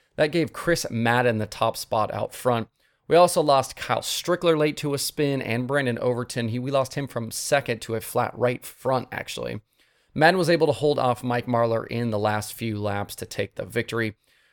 that gave chris madden the top spot out front we also lost Kyle Strickler late to a spin, and Brandon Overton. He we lost him from second to a flat right front. Actually, Madden was able to hold off Mike Marler in the last few laps to take the victory.